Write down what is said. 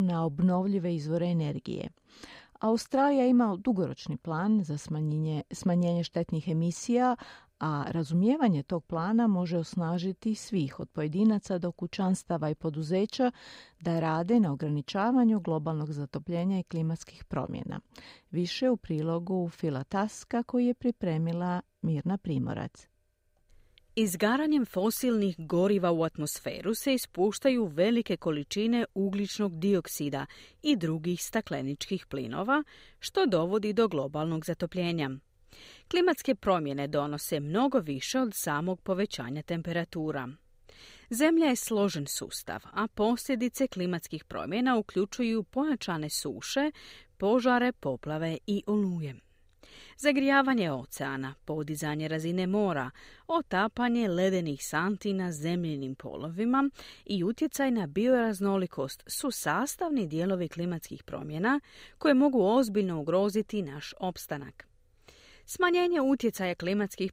na obnovljive izvore energije. Australija ima dugoročni plan za smanjenje, smanjenje štetnih emisija, a razumijevanje tog plana može osnažiti svih od pojedinaca do kućanstava i poduzeća da rade na ograničavanju globalnog zatopljenja i klimatskih promjena. Više u prilogu Fila Taska koji je pripremila Mirna Primorac. Izgaranjem fosilnih goriva u atmosferu se ispuštaju velike količine ugljičnog dioksida i drugih stakleničkih plinova što dovodi do globalnog zatopljenja. Klimatske promjene donose mnogo više od samog povećanja temperatura. Zemlja je složen sustav a posljedice klimatskih promjena uključuju pojačane suše, požare, poplave i oluje. Zagrijavanje oceana, podizanje razine mora, otapanje ledenih santi na zemljenim polovima i utjecaj na bioraznolikost su sastavni dijelovi klimatskih promjena koje mogu ozbiljno ugroziti naš opstanak. Smanjenje utjecaja klimatskih